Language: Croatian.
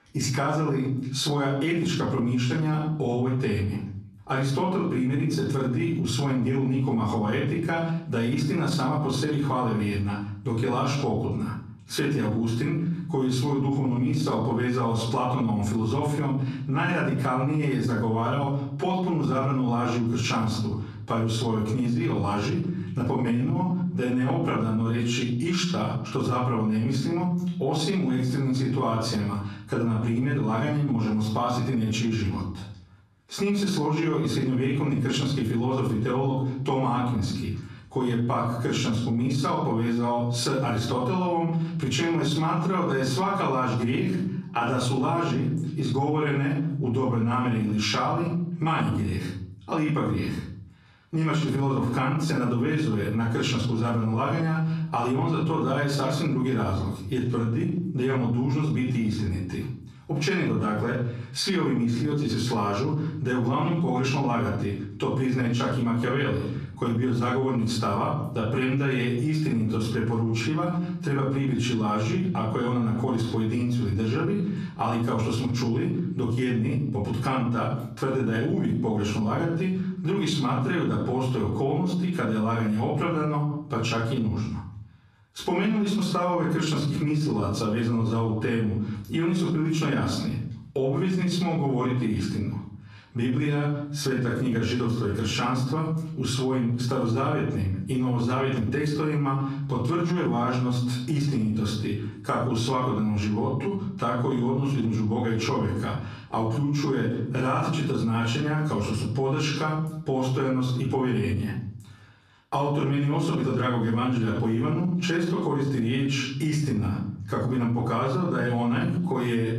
iskazali svoja etička promišljanja o ovoj temi. Aristotel Primjerice tvrdi u svojem dijelu Nikomahova etika da je istina sama po sebi hvale vrijedna, dok je laž pokudna. Sveti Augustin, koji je svoju duhovnu misao povezao s Platonovom filozofijom, najradikalnije je zagovarao potpunu zabranu laži u kršćanstvu, pa je u svojoj knjizi o laži napomenuo da je neopravdano reći išta što zapravo ne mislimo, osim u ekstremnim situacijama, kada na primjer laganjem možemo spasiti nečiji život. S njim se složio i srednjovjekovni kršćanski filozof i teolog Toma Akvinski, koji je pak kršćansku misao povezao s Aristotelovom, pri čemu je smatrao da je svaka laž grijeh, a da su laži izgovorene u dobroj namere ili šali manji grijeh, ali ipak grijeh njemački filozof kant se nadovezuje na kršćansku zabranu laganja ali on za to daje sasvim drugi razlog jer tvrdi da imamo dužnost biti istiniti općenito dakle svi ovi mislioci se slažu da je uglavnom pogrešno lagati to priznaje čak i machiavelli koji je bio zagovornik stava da premda je istinitost preporučljiva treba pribjeći laži ako je ona na korist pojedincu ili državi ali kao što smo čuli dok jedni poput kanta tvrde da je uvijek pogrešno lagati drugi smatraju da postoje okolnosti kada je laganje opravdano pa čak i nužno spomenuli smo stavove kršćanskih mislilaca vezano za ovu temu i oni su prilično jasni obvezni smo govoriti istinu biblija sveta knjiga židovstva i kršćanstva u svojim starozavjetnim i novozavjetnim tekstovima potvrđuje važnost istinitosti kako u svakodnevnom životu tako i u odnosu između boga i čovjeka a uključuje različita značenja kao što su podrška postojanost i povjerenje. Autor meni osobito dragog evanđelja po Ivanu često koristi riječ istina kako bi nam pokazao da je onaj koji je